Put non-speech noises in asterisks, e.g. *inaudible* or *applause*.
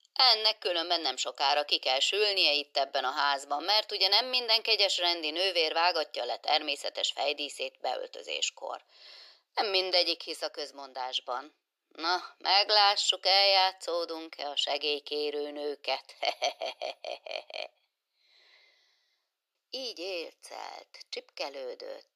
ennek különben nem sokára ki kell sülnie itt ebben a házban, mert ugye nem minden kegyes rendi nővér vágatja le természetes fejdíszét beöltözéskor. Nem mindegyik hisz a közmondásban. Na, meglássuk, eljátszódunk-e a segélykérő nőket. *laughs* így ércelt,